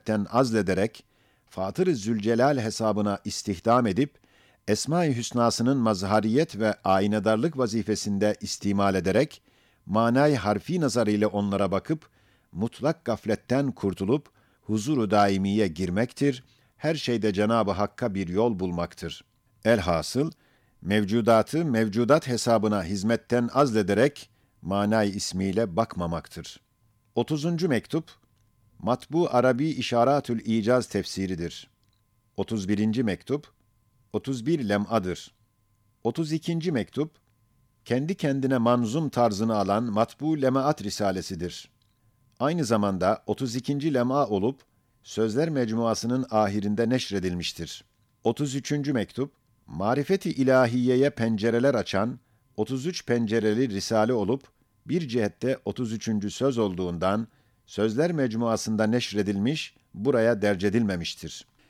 azlederek Fatır-ı Zülcelal hesabına istihdam edip Esma-i Hüsna'sının mazhariyet ve aynedarlık vazifesinde istimal ederek, manay harfi nazarıyla onlara bakıp, mutlak gafletten kurtulup, huzuru daimiye girmektir, her şeyde Cenab-ı Hakk'a bir yol bulmaktır. Elhasıl, mevcudatı mevcudat hesabına hizmetten azlederek, manay ismiyle bakmamaktır. 30. Mektup Matbu Arabi İşaratül İcaz Tefsiridir 31. Mektup 31 lem'adır. 32. mektup, kendi kendine manzum tarzını alan matbu lemaat risalesidir. Aynı zamanda 32. lem'a olup, sözler mecmuasının ahirinde neşredilmiştir. 33. mektup, marifeti ilahiyeye pencereler açan, 33 pencereli risale olup, bir cihette 33. söz olduğundan, sözler mecmuasında neşredilmiş, buraya dercedilmemiştir.